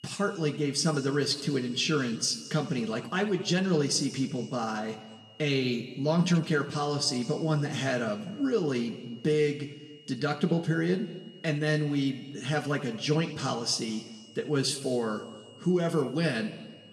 partly gave some of the risk to an insurance company like i would generally see people buy a long-term care policy but one that had a really big deductible period and then we'd have like a joint policy that was for whoever went